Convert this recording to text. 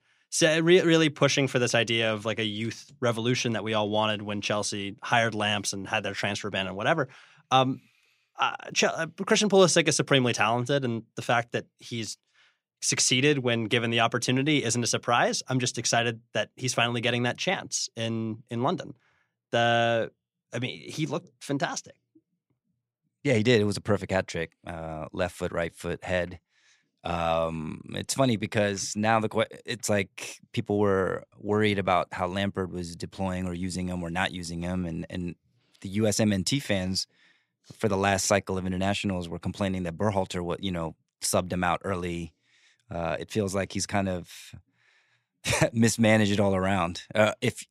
really pushing for this idea of like a youth revolution that we all wanted when chelsea hired lamps and had their transfer ban and whatever um uh, Christian Pulisic is supremely talented and the fact that he's succeeded when given the opportunity isn't a surprise. I'm just excited that he's finally getting that chance in, in London. The, I mean, he looked fantastic. Yeah, he did. It was a perfect hat trick. Uh, left foot, right foot, head. Um, it's funny because now the... Qu- it's like people were worried about how Lampard was deploying or using him or not using him and, and the USMNT fans... For the last cycle of internationals, we're complaining that Berhalter, what you know, subbed him out early. Uh It feels like he's kind of mismanaged it all around. Uh If